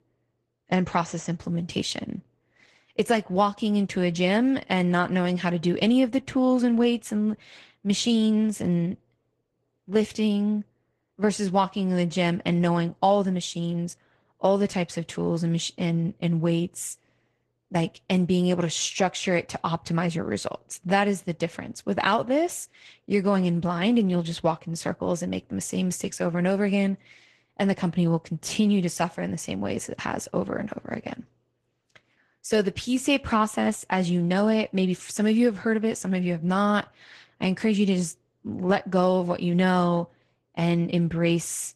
and process implementation. It's like walking into a gym and not knowing how to do any of the tools and weights and machines and lifting, versus walking in the gym and knowing all the machines, all the types of tools and and and weights. Like, and being able to structure it to optimize your results. That is the difference. Without this, you're going in blind and you'll just walk in circles and make the same mistakes over and over again. And the company will continue to suffer in the same ways it has over and over again. So, the PCA process, as you know it, maybe some of you have heard of it, some of you have not. I encourage you to just let go of what you know and embrace.